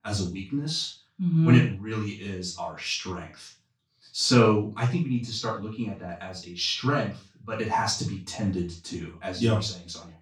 as a weakness mm-hmm. when it really is our strength so i think we need to start looking at that as a strength but it has to be tended to as yeah. you were saying sonia